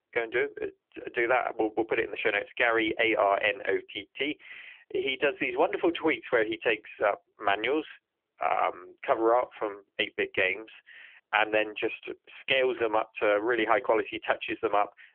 go and do do that. We'll we'll put it in the show notes. Gary A R N O T T. He does these wonderful tweets where he takes up manuals um, cover art from eight bit games and then just scales them up to really high quality, touches them up,